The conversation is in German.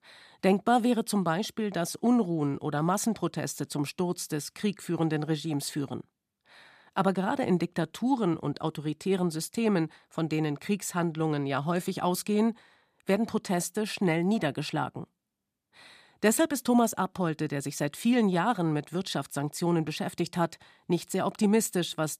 Denkbar wäre zum Beispiel, dass Unruhen oder Massenproteste zum Sturz des kriegführenden Regimes führen. Aber gerade in Diktaturen und autoritären Systemen, von denen Kriegshandlungen ja häufig ausgehen, werden Proteste schnell niedergeschlagen. Deshalb ist Thomas Apolte, der sich seit vielen Jahren mit Wirtschaftssanktionen beschäftigt hat, nicht sehr optimistisch, was